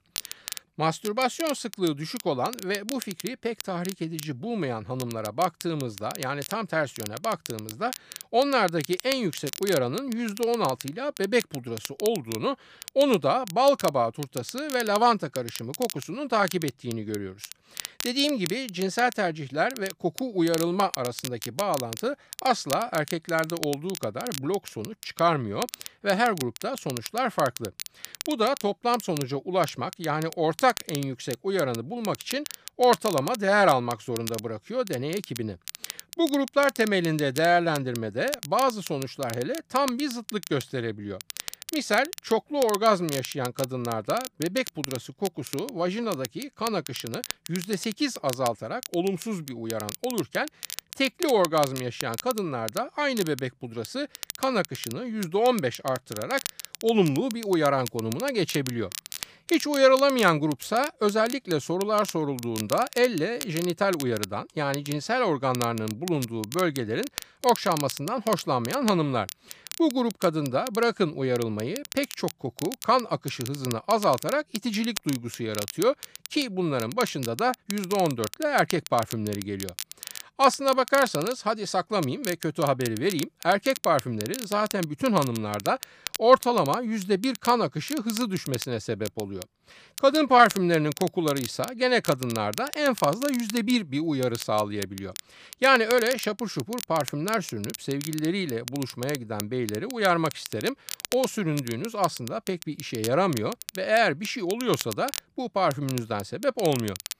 Mastürbasyon sıklığı düşük olan ve bu fikri pek tahrik edici bulmayan hanımlara baktığımızda, yani tam ters yöne baktığımızda, onlardaki en yüksek uyaranın %16 ile bebek pudrası olduğunu, onu da bal kabağı turtası ve lavanta karışımı kokusunun takip ettiğini görüyoruz. Dediğim gibi, cinsel tercihler ve koku uyarılma arasındaki bağlantı asla erkeklerde olduğu kadar blok sonuç çıkarmıyor ve her grupta sonuçlar farklı. Bu da toplam sonuca ulaşmak, yani ortak en yüksek uyaranı bulmak için ortalama değer almak zorunda bırakıyor deney ekibini. Bu gruplar temelinde değerlendirmede bazı sonuçlar hele tam bir zıtlık gösterebiliyor. Misal çoklu orgazm yaşayan kadınlarda bebek pudrası kokusu vajinadaki kan akışını %8 azaltarak olumsuz bir uyaran olurken Tekli orgazm yaşayan kadınlarda aynı bebek pudrası kan akışını %15 arttırarak olumlu bir uyaran konumuna geçebiliyor. Hiç uyarılamayan grupsa özellikle sorular sorulduğunda elle jenital uyarıdan yani cinsel organlarının bulunduğu bölgelerin okşanmasından hoşlanmayan hanımlar. Bu grup kadında bırakın uyarılmayı pek çok koku kan akışı hızını azaltarak iticilik duygusu yaratıyor ki bunların başında da %14 ile erkek parfümleri geliyor. Aslına bakarsanız hadi saklamayayım ve kötü haberi vereyim. Erkek parfümleri zaten bütün hanımlarda ortalama %1 kan akışı hızı düşmesine sebep oluyor. Kadın parfümlerinin kokuları ise gene kadınlarda en fazla %1 bir uyarı sağlayabiliyor. Yani öyle şapur şupur parfümler sürünüp sevgilileriyle buluşmaya giden beyleri uyarmak isterim. O süründüğünüz aslında pek bir işe yaramıyor ve eğer bir şey oluyorsa da bu parfümünüzden sebep olmuyor.